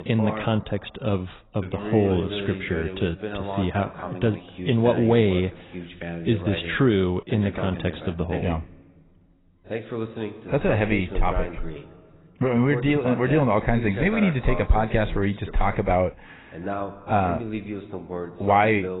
in the context of, of the whole of scripture to to see how does in what way is this true in the context of the whole yeah that's a heavy topic. We're dealing. We're dealing with all kinds of things. Maybe we need to take a podcast where we just talk about uh, why